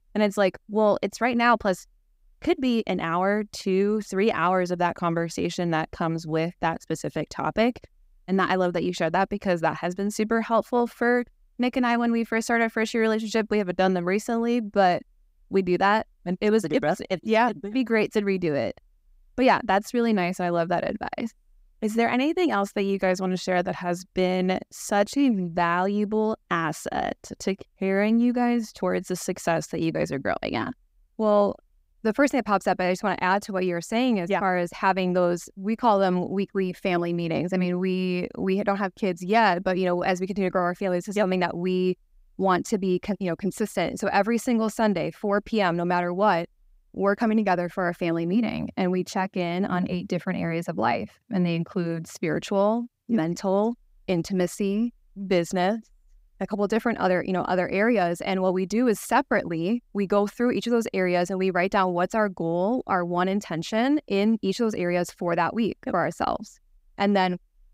And it's like, well, it's right now plus could be an hour, two, three hours of that conversation that comes with that specific topic. And that I love that you shared that because that has been super helpful for Nick and I, when we first started our first year relationship, we haven't done them recently, but we do that and it was it, it, yeah, it'd be great to redo it. But yeah, that's really nice. I love that advice. Is there anything else that you guys want to share that has been such a valuable asset to carrying you guys towards the success that you guys are growing at? Yeah. Well, the first thing that pops up, but I just want to add to what you're saying as yeah. far as having those—we call them weekly family meetings. I mean, we we don't have kids yet, but you know, as we continue to grow our families, this is yeah. something that we want to be—you know—consistent. So every single Sunday, 4 p.m., no matter what, we're coming together for a family meeting, and we check in on eight different areas of life, and they include spiritual, yeah. mental, intimacy, business a couple of different other you know other areas and what we do is separately we go through each of those areas and we write down what's our goal our one intention in each of those areas for that week yep. for ourselves and then